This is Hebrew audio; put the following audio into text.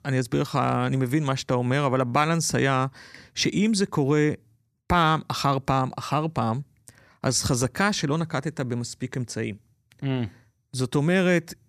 אני אסביר לך, אני מבין מה שאתה אומר, אבל הבלנס היה שאם זה קורה פעם אחר פעם אחר פעם, אז חזקה שלא נקטת במספיק אמצעים. זאת אומרת,